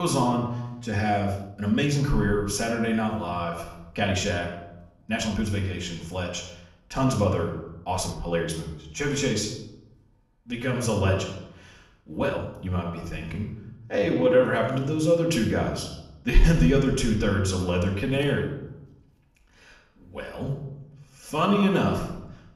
on to have an amazing career, Saturday Night Live, Caddyshack, National Lampoon's Vacation, Fletch, tons of other awesome, hilarious movies. Chevy Chase becomes a legend. Well, you might be thinking, hey, whatever happened to those other two guys? The, the other two-thirds of Leather Canary. Well, funny enough,